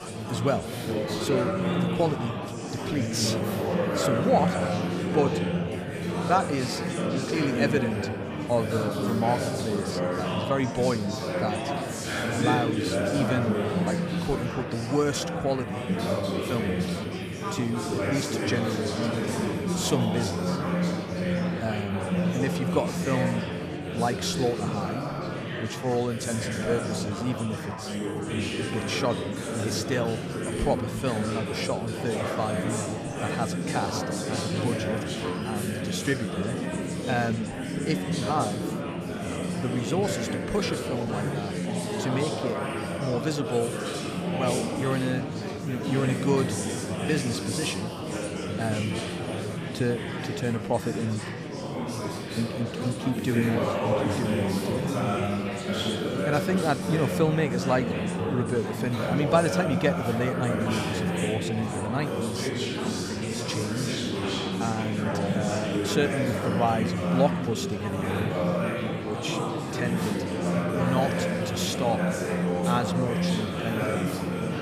as well so the, the quality de- depletes somewhat but it, it, that is clearly evident of a, of a marketplace that is very buoyant that allows even like quote-unquote the worst quality films to at least generate some business um, and if you've got a film like slaughter high which for all intents and purposes even if it's you know, a bit shoddy is still a proper film that was shot on thirty-five mil that has a cast and a budget and a distributor. Um, if you have the resources to push a film like that to make it more visible, well, you're in a you know you're in a good business position um, to to turn a profit and, mm. and, and and keep doing what and keep doing what you're doing. Mm. And I think that you know filmmakers like. Roberta Findlay. I mean, by the time you get to the late 1980s, of course, and into the 90s, things change. And uh, certainly with the rise of blockbuster video, which tended not to stock as much independent